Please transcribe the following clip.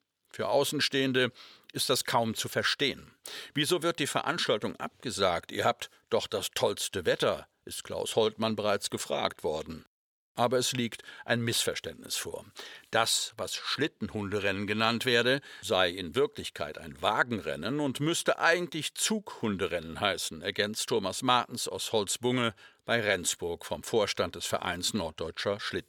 Für Außenstehende ist das kaum zu verstehen. Wieso wird die Veranstaltung abgesagt, ihr habt doch das tollste Wetter, ist Klaus Holtmann bereits gefragt worden. Aber es liegt ein Missverständnis vor. Das, was Schlittenhunderennen genannt werde, sei in Wirklichkeit ein Wagenrennen und müsste eigentlich Zughunderennen heißen, ergänzt Thomas Martens aus Holzbunge bei Rendsburg vom Vorstand des Vereins Norddeutscher